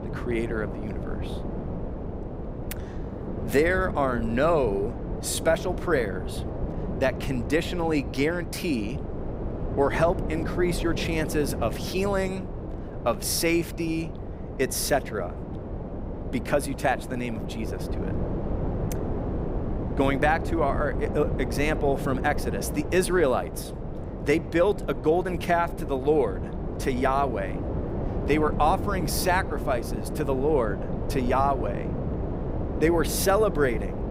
the creator of the universe. There are no special prayers that conditionally guarantee or help increase your chances of healing, of safety, etc., because you attach the name of Jesus to it. Going back to our example from Exodus, the Israelites, they built a golden calf to the Lord, to Yahweh. They were offering sacrifices to the Lord, to Yahweh. They were celebrating,